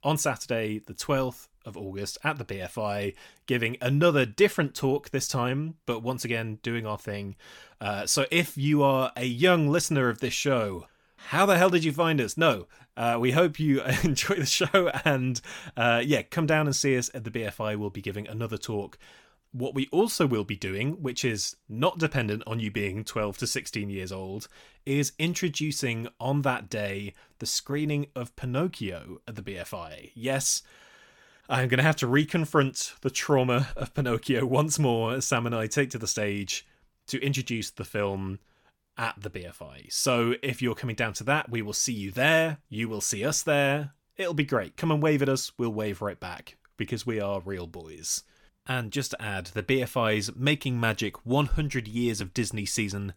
on Saturday, the 12th. Of August at the BFI giving another different talk this time, but once again doing our thing. Uh, so, if you are a young listener of this show, how the hell did you find us? No, uh, we hope you enjoy the show and uh yeah, come down and see us at the BFI. We'll be giving another talk. What we also will be doing, which is not dependent on you being 12 to 16 years old, is introducing on that day the screening of Pinocchio at the BFI. Yes. I'm going to have to reconfront the trauma of Pinocchio once more as Sam and I take to the stage to introduce the film at the BFI. So, if you're coming down to that, we will see you there. You will see us there. It'll be great. Come and wave at us. We'll wave right back because we are real boys. And just to add, the BFI's Making Magic 100 Years of Disney season